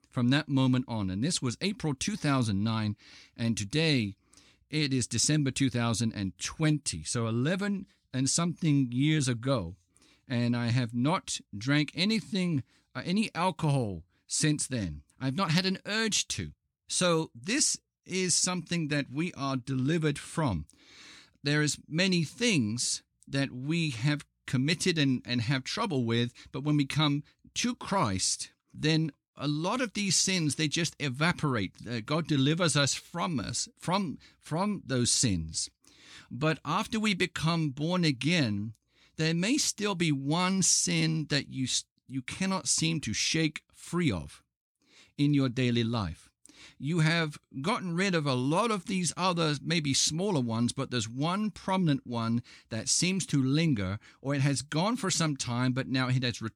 from that moment on. And this was April 2009. And today it is December 2020. So 11 and something years ago. And I have not drank anything, any alcohol since then. I've not had an urge to. So this is is something that we are delivered from. There is many things that we have committed and, and have trouble with, but when we come to Christ, then a lot of these sins they just evaporate. God delivers us from us from, from those sins. But after we become born again, there may still be one sin that you, you cannot seem to shake free of in your daily life. You have gotten rid of a lot of these other, maybe smaller ones, but there's one prominent one that seems to linger, or it has gone for some time, but now it has